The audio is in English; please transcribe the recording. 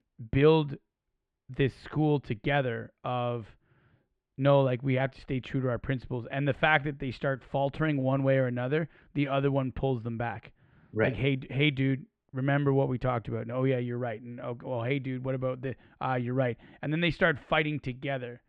build this school together of no like we have to stay true to our principles and the fact that they start faltering one way or another the other one pulls them back. Red. Like hey hey dude, remember what we talked about? And, oh yeah, you're right. And oh well, hey dude, what about the ah? Uh, you're right. And then they start fighting together.